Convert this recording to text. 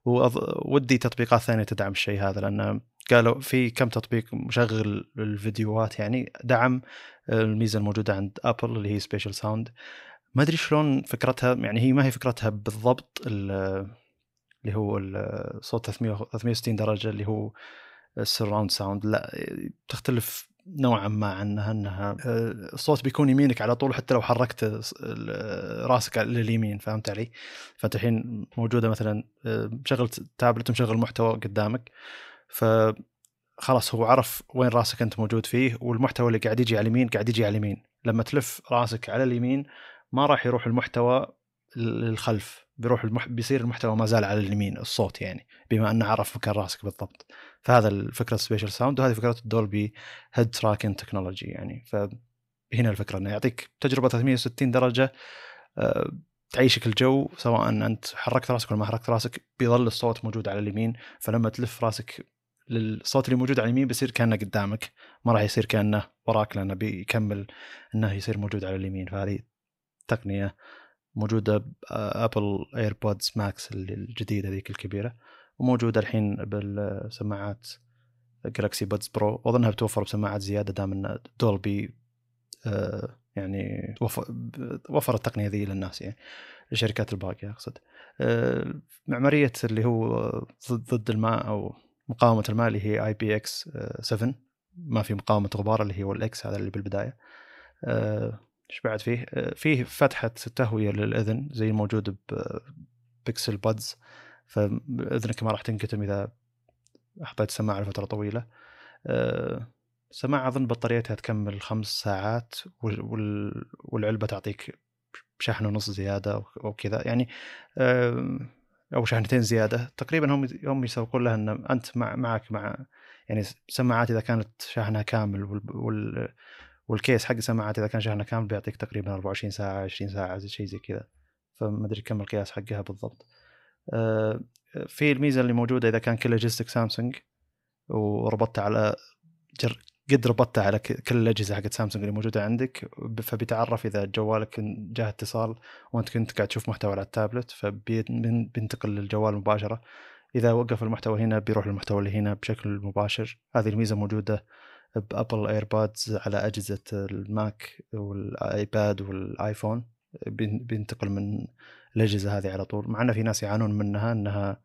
ودي تطبيقات ثانيه تدعم الشيء هذا لأن قالوا في كم تطبيق مشغل الفيديوهات يعني دعم الميزه الموجوده عند ابل اللي هي سبيشال ساوند ما ادري شلون فكرتها يعني هي ما هي فكرتها بالضبط اللي هو الصوت 360 درجه اللي هو السراوند ساوند لا تختلف نوعا ما عنها انها الصوت بيكون يمينك على طول حتى لو حركت راسك لليمين فهمت علي؟ فانت حين موجوده مثلا شغلت تابلت مشغل محتوى قدامك ف خلاص هو عرف وين راسك انت موجود فيه والمحتوى اللي قاعد يجي على اليمين قاعد يجي على اليمين لما تلف راسك على اليمين ما راح يروح المحتوى للخلف بيروح المح... بيصير المحتوى ما زال على اليمين الصوت يعني بما انه عرف مكان راسك بالضبط فهذا الفكره السبيشال ساوند وهذه فكره الدوربي هيد تراكن تكنولوجي يعني فهنا الفكره انه يعني يعطيك تجربه 360 درجه تعيشك الجو سواء انت حركت راسك ولا ما حركت راسك بيظل الصوت موجود على اليمين فلما تلف راسك للصوت اللي موجود على اليمين بيصير كانه قدامك ما راح يصير كانه وراك لانه بيكمل انه يصير موجود على اليمين فهذه تقنيه موجوده بأبل ايربودز ماكس الجديده هذيك الكبيره وموجوده الحين بالسماعات جلاكسي بودز برو واظنها بتوفر بسماعات زياده دام دولبي يعني وفر وفر التقنيه ذي للناس يعني الشركات الباقيه اقصد معماريه اللي هو ضد الماء او مقاومة المال اللي هي اي بي اكس 7 ما في مقاومة غبار اللي هي هو الاكس هذا اللي بالبداية ايش بعد فيه؟ فيه فتحة تهوية للاذن زي الموجود بكسل بادز فاذنك ما راح تنكتم اذا حطيت السماعة لفترة طويلة سماعة اظن بطاريتها تكمل خمس ساعات والعلبة تعطيك شحن ونص زيادة وكذا يعني او شاحنتين زياده تقريبا هم يوم يسوقون لها ان انت معك مع يعني سماعات اذا كانت شاحنه كامل وال... والكيس حق سماعات اذا كان شاحنه كامل بيعطيك تقريبا 24 ساعه 20 ساعه زي شيء زي كذا فما ادري كم القياس حقها بالضبط في الميزه اللي موجوده اذا كان كل جيستك سامسونج وربطته على جر قد ربطته على كل الاجهزه حقت سامسونج اللي موجوده عندك فبيتعرف اذا جوالك جاه اتصال وانت كنت قاعد تشوف محتوى على التابلت فبينتقل للجوال مباشره اذا وقف المحتوى هنا بيروح للمحتوى اللي هنا بشكل مباشر هذه الميزه موجوده بابل ايربادز على اجهزه الماك والايباد والايفون بينتقل من الاجهزه هذه على طول مع انه في ناس يعانون منها انها